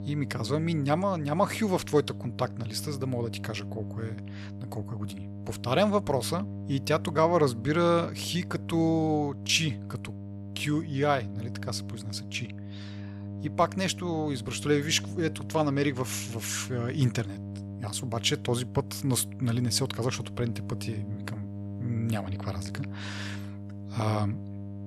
И ми казва, ми няма, няма хю в твоята контактна листа, за да мога да ти кажа колко е, на колко е години. Повтарям въпроса и тя тогава разбира хи като чи, като QI. нали така се произнася чи. И пак нещо, избращо ли, виж, ето, това намерих в, в, в интернет. И аз обаче този път нали, не се отказах, защото предните пъти към... няма никаква разлика. А,